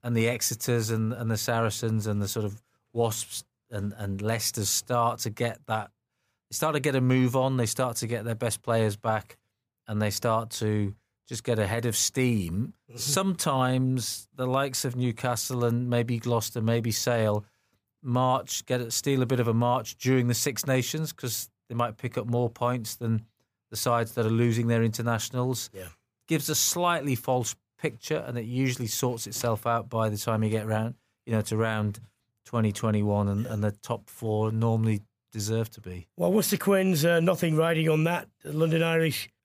and the Exeters and, and the Saracens and the sort of Wasps and, and Leicesters start to get that they start to get a move on, they start to get their best players back and they start to just get ahead of steam. Mm-hmm. Sometimes the likes of Newcastle and maybe Gloucester, maybe Sale, march, get it, steal a bit of a march during the Six Nations because they might pick up more points than the sides that are losing their internationals. Yeah. Gives a slightly false picture and it usually sorts itself out by the time you get round. you know, it's around 2021 20, and, yeah. and the top four normally deserve to be. Well, the Quinn's uh, nothing riding on that. London Irish.